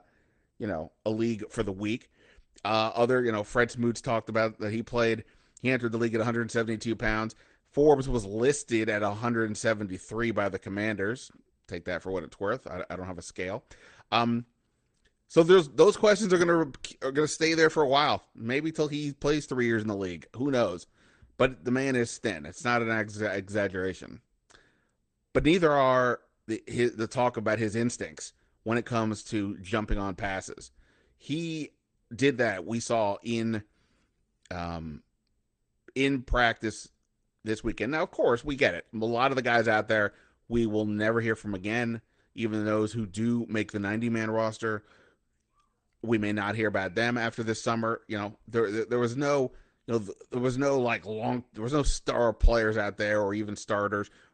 know a league for the weak. Uh, other you know, Fred Smoots talked about that he played. He entered the league at 172 pounds. Forbes was listed at 173 by the Commanders. Take that for what it's worth. I, I don't have a scale, um, so those those questions are going to are going to stay there for a while. Maybe till he plays three years in the league. Who knows? But the man is thin. It's not an exa- exaggeration but neither are the his, the talk about his instincts when it comes to jumping on passes. He did that we saw in um in practice this weekend. Now of course we get it. A lot of the guys out there we will never hear from again, even those who do make the 90-man roster. We may not hear about them after this summer, you know. There there was no you know, th- there was no like long, there was no star players out there or even starters